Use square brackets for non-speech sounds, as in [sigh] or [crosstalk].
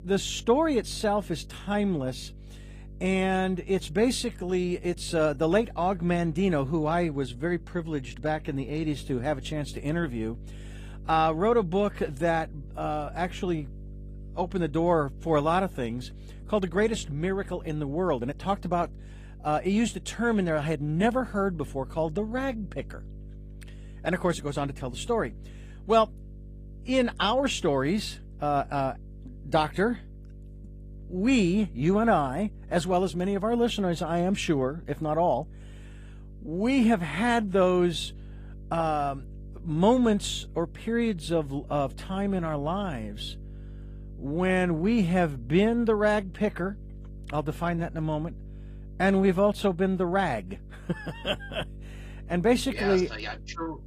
the story itself is timeless and it's basically, it's uh, the late Ogmandino, who I was very privileged back in the '80s to have a chance to interview, uh, wrote a book that uh, actually opened the door for a lot of things, called "The Greatest Miracle in the World." And it talked about, uh, it used a term in there I had never heard before, called "The Rag Picker. And of course, it goes on to tell the story. Well, in our stories, uh, uh, Doctor, we, you, and I, as well as many of our listeners, I am sure, if not all, we have had those um, moments or periods of of time in our lives when we have been the rag picker. I'll define that in a moment, and we've also been the rag. [laughs] and basically, yes, I, I'm sure